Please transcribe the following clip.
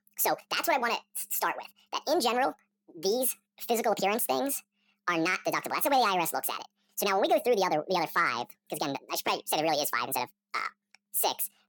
so that's what i want to s- start with that in general these physical appearance things are not deductible that's the way the irs looks at it so now, when we go through the other the other five, because again, I should probably say there really is five instead of uh, six